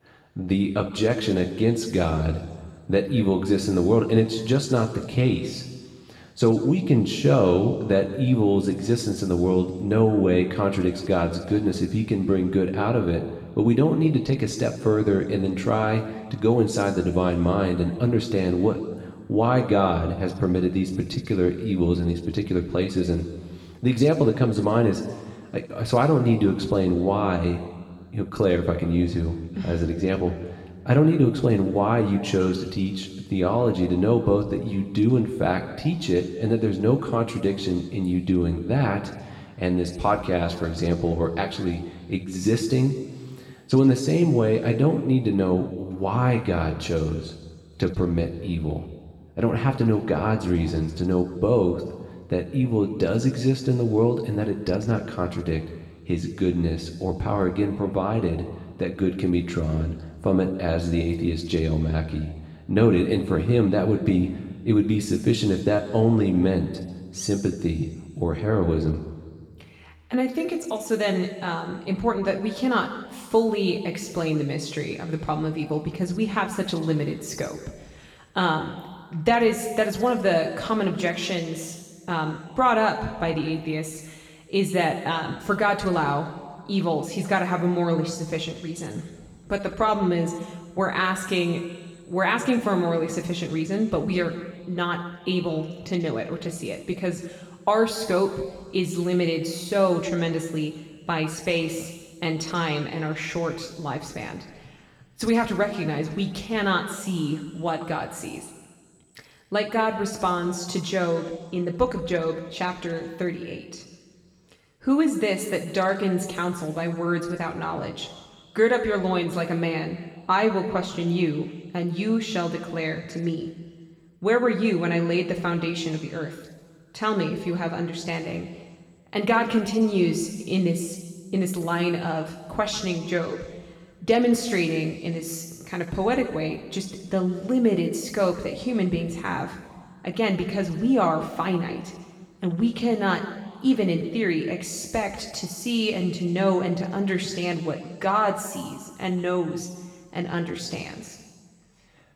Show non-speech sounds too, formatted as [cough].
the objection against God that evil exists in the world, and it's just not the case. So, we can show that evil's existence in the world no way contradicts God's goodness if He can bring good out of it but we don't need to take a step further and then try to go inside the divine mind and understand what, why god has permitted these particular evils in these particular places and the example that comes to mind is I, so i don't need to explain why you know claire if i can use you as an example [laughs] i don't need to explain why you chose to teach theology to know both that you do in fact teach it and that there's no contradiction in you doing that and this podcast for example or actually existing so in the same way, I don't need to know why God chose to permit evil. I don't have to know God's reasons to know both that evil does exist in the world and that it does not contradict His goodness or power. Again, provided that good can be drawn from it, as the atheist J. O. Mackey noted, and for him that would be it would be sufficient if that only meant sympathy or heroism. And I think it's also then um, important that we cannot fully explain the mystery of the problem of evil because we have such a limited scope. Um, that is that is one of the common objections um, brought up by the atheists is that um, for God to allow evils, he's got to have a morally sufficient reason. But the problem is we're asking we're asking for a morally sufficient reason, but we are not able to know it or to see it because our scope, is limited so tremendously by space and time and our short lifespan. So we have to recognize we cannot see what God sees. Like God responds to Job in the book of Job, chapter 38 Who is this that darkens counsel by words without knowledge? Gird up your loins like a man. I will question you, and you shall declare to me Where were you when I laid the foundation of the earth? Tell me if you have understanding and god continues in this in this line of questioning job demonstrating in this kind of poetic way just the limited scope that human beings have again because we are finite and we cannot even in theory expect to see and to know and to understand what god sees and knows and understands